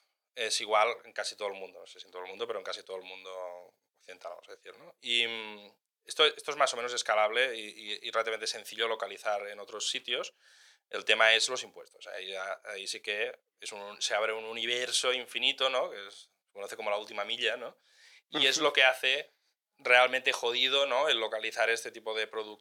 es igual en casi todo el mundo. No sé si en todo el mundo, pero en casi todo el mundo occidental, vamos a decir. ¿no? Y esto, esto es más o menos escalable y, y, y relativamente sencillo localizar en otros sitios. El tema es los impuestos. Ahí, ahí sí que es un, se abre un universo infinito, ¿no? que es, se conoce como la última milla. ¿no? Y es lo que hace realmente jodido no el localizar este tipo de